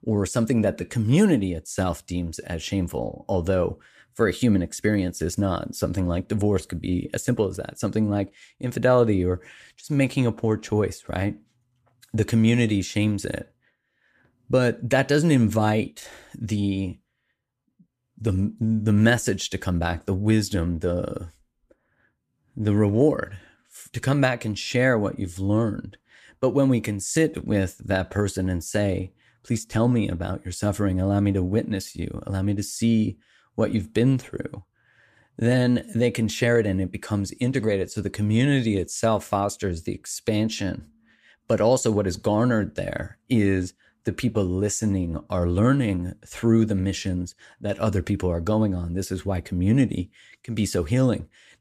or something that the community itself deems as shameful. Although for a human experience is not something like divorce could be as simple as that. Something like infidelity or just making a poor choice, right? The community shames it, but that doesn't invite the the, the message to come back, the wisdom, the, the reward f- to come back and share what you've learned. But when we can sit with that person and say, please tell me about your suffering. Allow me to witness you. Allow me to see what you've been through. Then they can share it and it becomes integrated. So the community itself fosters the expansion, but also what is garnered there is. The people listening are learning through the missions that other people are going on. This is why community can be so healing.